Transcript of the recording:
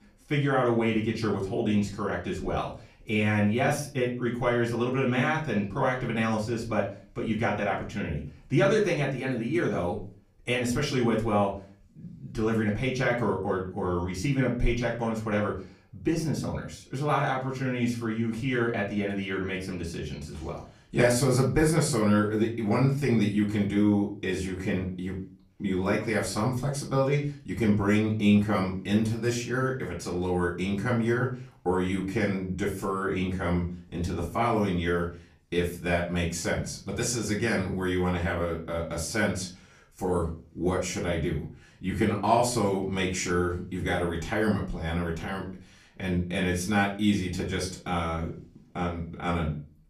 figure out a way to get your withholdings correct as well and yes it requires a little bit of math and proactive analysis but but you've got that opportunity the other thing at the end of the year though and especially with well delivering a paycheck or or, or receiving a paycheck bonus whatever business owners there's a lot of opportunities for you here at the end of the year to make some decisions as well yeah so as a business owner the one thing that you can do is you can you you likely have some flexibility you can bring income into this year if it's a lower income year or you can defer income into the following year if that makes sense but this is again where you want to have a, a, a sense for what should i do you can also make sure you've got a retirement plan a retirement and and it's not easy to just uh on on a